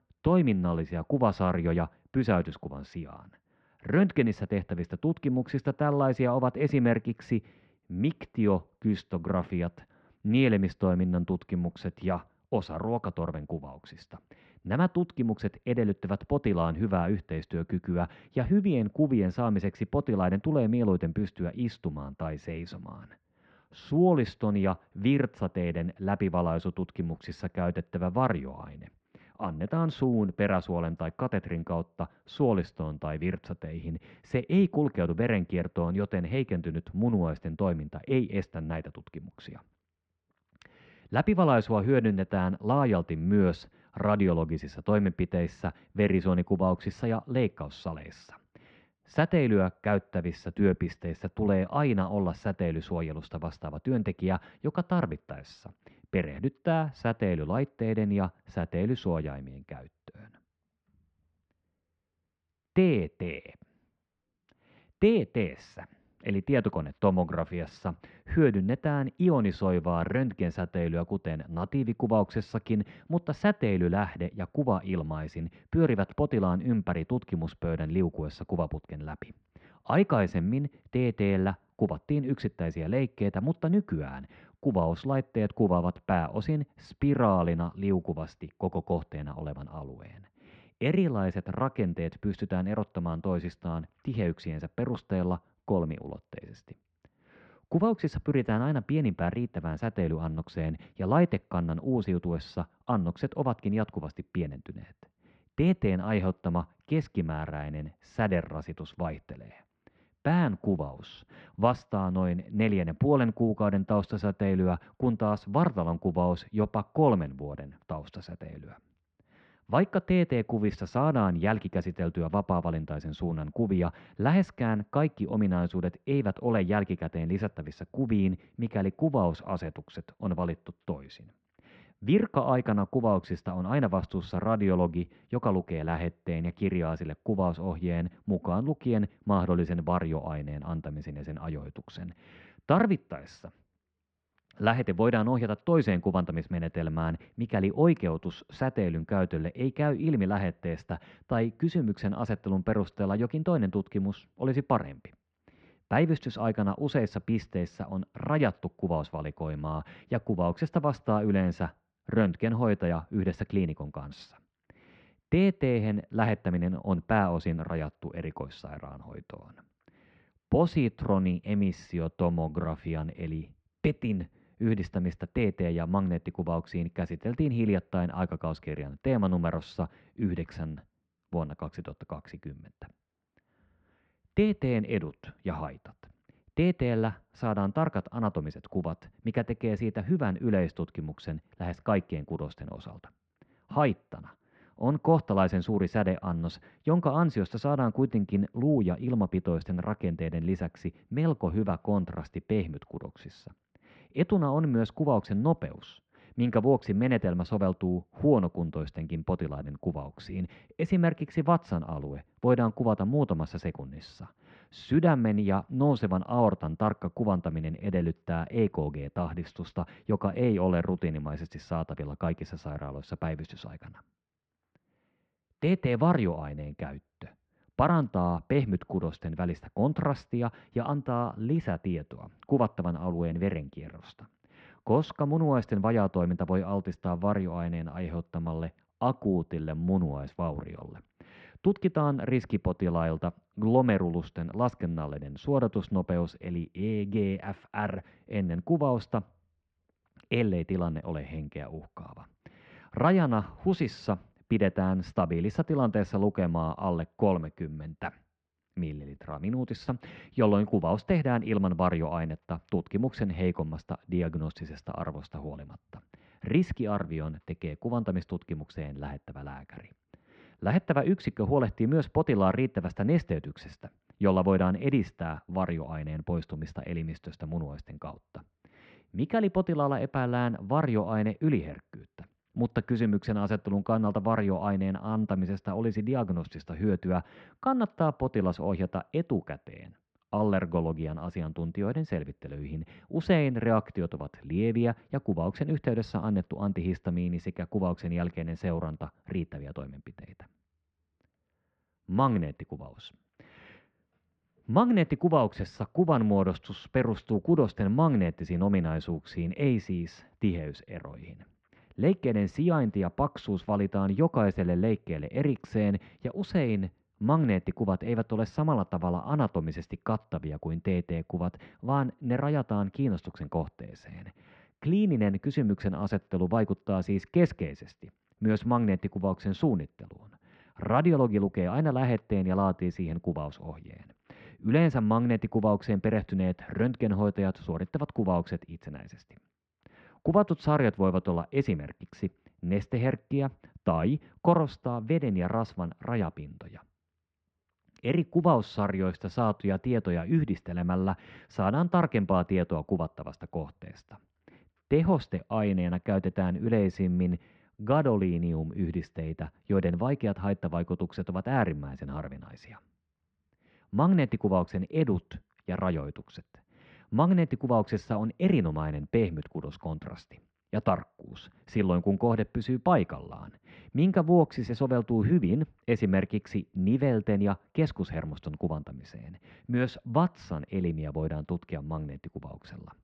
toiminnallisia kuvasarjoja pysäytyskuvan sijaan. Röntgenissä tehtävistä tutkimuksista tällaisia ovat esimerkiksi miktiokystografiat, nielemistoiminnan tutkimukset ja osa ruokatorven kuvauksista. Nämä tutkimukset edellyttävät potilaan hyvää yhteistyökykyä ja hyvien kuvien saamiseksi potilaiden tulee mieluiten pystyä istumaan tai seisomaan. Suoliston ja virtsateiden läpivalaisututkimuksissa käytettävä varjoaine annetaan suun, peräsuolen tai katetrin kautta suolistoon tai virtsateihin. Se ei kulkeudu verenkiertoon, joten heikentynyt munuaisten toiminta ei estä näitä tutkimuksia. Läpivalaisua hyödynnetään laajalti myös radiologisissa toimenpiteissä, verisuonikuvauksissa ja leikkaussaleissa. Säteilyä käyttävissä työpisteissä tulee aina olla säteilysuojelusta vastaava työntekijä, joka tarvittaessa perehdyttää säteilylaitteiden ja säteilysuojaimien käyttöön. TT. TT:ssä eli tietokonetomografiassa, hyödynnetään ionisoivaa röntgensäteilyä kuten natiivikuvauksessakin, mutta säteilylähde ja kuvailmaisin pyörivät potilaan ympäri tutkimuspöydän liukuessa kuvaputken läpi. Aikaisemmin TT-llä kuvattiin yksittäisiä leikkeitä, mutta nykyään kuvauslaitteet kuvaavat pääosin spiraalina liukuvasti koko kohteena olevan alueen. Erilaiset rakenteet pystytään erottamaan toisistaan tiheyksiensä perusteella kolmiulotteisesti. Kuvauksissa pyritään aina pienimpään riittävään säteilyannokseen ja laitekannan uusiutuessa annokset ovatkin jatkuvasti pienentyneet. TTn aiheuttama keskimääräinen säderasitus vaihtelee. Pään kuvaus vastaa noin 4,5 puolen kuukauden taustasäteilyä, kun taas vartalon kuvaus jopa kolmen vuoden taustasäteilyä. Vaikka TT-kuvissa saadaan jälkikäsiteltyä vapaavalintaisen suunnan kuvia, läheskään kaikki ominaisuudet eivät ole jälkikäteen lisättävissä kuviin, mikäli kuvausasetukset on valittu toisin. Virka-aikana kuvauksista on aina vastuussa radiologi, joka lukee lähetteen ja kirjaa sille kuvausohjeen mukaan lukien mahdollisen varjoaineen antamisen ja sen ajoituksen. Tarvittaessa lähete voidaan ohjata toiseen kuvantamismenetelmään, mikäli oikeutus säteilyn käytölle ei käy ilmi lähetteestä tai kysymyksen asettelun perusteella jokin toinen tutkimus olisi parempi. Päivystysaikana useissa pisteissä on rajattu kuvausvalikoimaa ja kuvauksesta vastaa yleensä röntgenhoitaja yhdessä kliinikon kanssa. tt lähettäminen on pääosin rajattu erikoissairaanhoitoon. Positroni-emissiotomografian eli PETin yhdistämistä TT- ja magneettikuvauksiin käsiteltiin hiljattain aikakauskirjan teemanumerossa 9 vuonna 2020. TTn edut ja haitat. TTllä saadaan tarkat anatomiset kuvat, mikä tekee siitä hyvän yleistutkimuksen lähes kaikkien kudosten osalta. Haittana on kohtalaisen suuri sädeannos, jonka ansiosta saadaan kuitenkin luuja ilmapitoisten rakenteiden lisäksi melko hyvä kontrasti pehmytkudoksissa. Etuna on myös kuvauksen nopeus, minkä vuoksi menetelmä soveltuu huonokuntoistenkin potilaiden kuvauksiin, esimerkiksi vatsan alue. Voidaan kuvata muutamassa sekunnissa. Sydämen ja nousevan aortan tarkka kuvantaminen edellyttää EKG-tahdistusta, joka ei ole rutiinimaisesti saatavilla kaikissa sairaaloissa päivystysaikana. TT-varjoaineen käyttö parantaa pehmytkudosten välistä kontrastia ja antaa lisätietoa kuvattavan alueen verenkierrosta, koska munuaisten vajatoiminta voi altistaa varjoaineen aiheuttamalle akuutille munuaisvauriolle. Tutkitaan riskipotilailta glomerulusten laskennallinen suodatusnopeus eli EGFR ennen kuvausta, ellei tilanne ole henkeä uhkaava. Rajana HUSissa pidetään stabiilissa tilanteessa lukemaa alle 30 millilitraa minuutissa, jolloin kuvaus tehdään ilman varjoainetta tutkimuksen heikommasta diagnostisesta arvosta huolimatta. Riskiarvion tekee kuvantamistutkimukseen lähettävä lääkäri. Lähettävä yksikkö huolehtii myös potilaan riittävästä nesteytyksestä, jolla voidaan edistää varjoaineen poistumista elimistöstä munuisten kautta. Mikäli potilaalla epäillään varjoaine yliherkkyyttä, mutta kysymyksen asettelun kannalta varjoaineen antamisesta olisi diagnostista hyötyä, kannattaa potilas ohjata etukäteen allergologian asiantuntijoiden selvittelyihin. Usein reaktiot ovat lieviä ja kuvauksen yhteydessä annettu antihistamiini sekä kuvauksen jälkeinen seuranta riittäviä toimenpiteitä. Magneettikuvaus. Magneettikuvauksessa kuvan muodostus perustuu kudosten magneettisiin ominaisuuksiin, ei siis tiheyseroihin. Leikkeiden sijainti ja paksuus valitaan jokaiselle leikkeelle erikseen, ja usein magneettikuvat eivät ole samalla tavalla anatomisesti kattavia kuin TT-kuvat, vaan ne rajataan kiinnostuksen kohteeseen. Kliininen kysymyksen asettelu vaikuttaa siis keskeisesti myös magneettikuvauksen suunnitteluun. Radiologi lukee aina lähetteen ja laatii siihen kuvausohjeen. Yleensä magneettikuvaukseen perehtyneet röntgenhoitajat suorittavat kuvaukset itsenäisesti. Kuvatut sarjat voivat olla esimerkiksi nesteherkkiä tai korostaa veden ja rasvan rajapintoja. Eri kuvaussarjoista saatuja tietoja yhdistelemällä saadaan tarkempaa tietoa kuvattavasta kohteesta. Tehosteaineena käytetään yleisimmin gadolinium-yhdisteitä, joiden vaikeat haittavaikutukset ovat äärimmäisen harvinaisia. Magneettikuvauksen edut ja rajoitukset. Magneettikuvauksessa on erinomainen pehmytkudoskontrasti ja tarkkuus silloin, kun kohde pysyy paikallaan, minkä vuoksi se soveltuu hyvin esimerkiksi nivelten ja keskushermoston kuvantamiseen. Myös vatsan elimiä voidaan tutkia magneettikuvauksella.